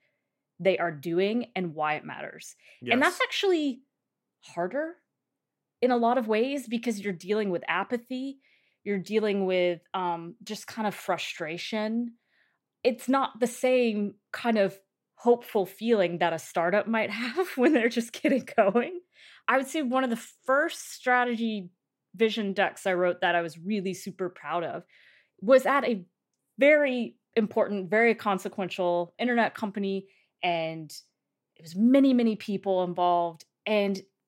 they are doing and why it matters. And that's actually harder in a lot of ways because you're dealing with apathy, you're dealing with um, just kind of frustration. It's not the same kind of hopeful feeling that a startup might have when they're just getting going. I would say one of the first strategy. Vision decks I wrote that I was really super proud of was at a very important, very consequential internet company. And it was many, many people involved. And